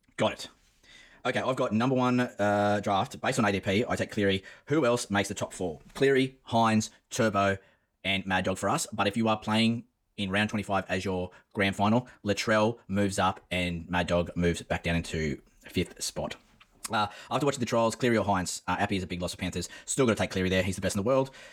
Got it. Okay, I've got number one uh, draft based on ADP. I take Cleary. Who else makes the top four? Cleary, Hines, Turbo, and Mad Dog for us. But if you are playing in round twenty-five as your grand final, Latrell moves up and Mad Dog moves back down into fifth spot. Uh, after watching the trials, Cleary or Heinz, uh, Appy is a big loss for Panthers. Still got to take Cleary there. He's the best in the world.